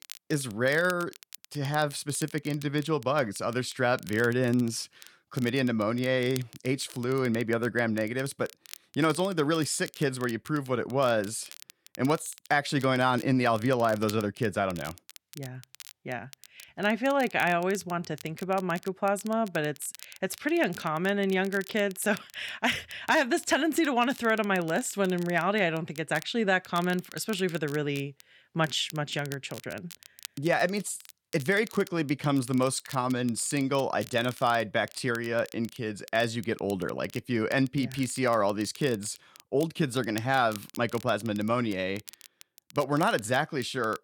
is rare to have specific individual bugs other strep viridans chlamydia pneumoniae h flu and maybe other gram negatives but you know it's only the really sick kids where you prove what it was and what's actually going on in the alveoli of those other kids i don't know yeah yeah and I feel like I always want to think about mycoplasma, but it's it's pretty uncommon in younger kids. So I, I have this tendency to want to throw it on my list when, in reality, I don't think it's actually that common, for, especially for the really much, much younger children, yeah. I mean, it's, it very quickly becomes the most common single identified bacteria in kids as you get older. Like if you NpPCr yeah. all these kids, old kids are going to have mycoplasma pneumoniae. But we're not exactly sure.